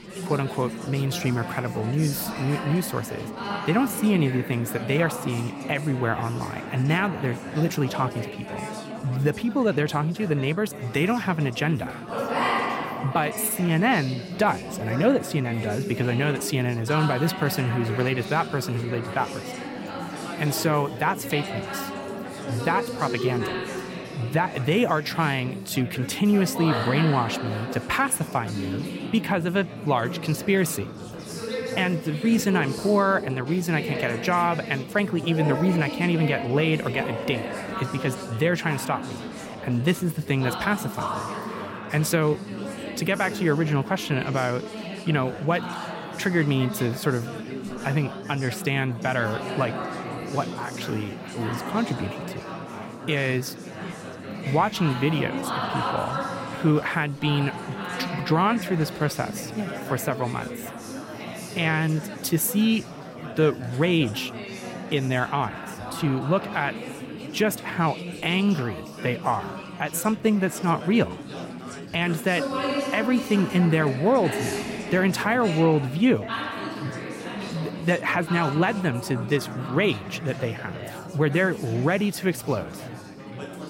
quote unquote mainstream or credible news new, news sources. They don't see any of the things that they are seeing everywhere online. And now that they're literally talking to people, the people that they're talking to, the neighbors, they don't have an agenda. But CNN does, and I know that CNN does because I know that CNN is owned by this person who's related to that person who's related to that person. And so that's fake news. That's propaganda that they are trying to continuously brainwash me to pacify me because of a large conspiracy. And the reason I'm poor and the reason I can't get a job and frankly even the reason I can't even get laid or get a date is because they're trying to stop me. And this is the thing that's pacifying me. And so to get back to your original question about, you know, what triggered me to sort of I think understand better like what actually I was contributing to is watching videos of people who had been d- drawn through this process yes. for several months and to see the rage in their eyes to look at just how angry they are at something that's not real and that everything in their world now their entire world view th- that has now led them to this rage that they have where they're ready to explode